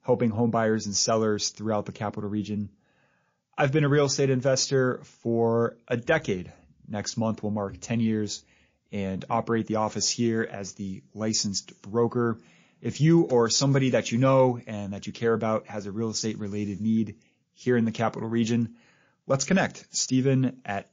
helping home buyers and sellers throughout the capital region. I've been a real estate investor for a decade. Next month will mark 10 years and operate the office here as the licensed broker. If you or somebody that you know and that you care about has a real estate related need here in the capital region, let's connect steven at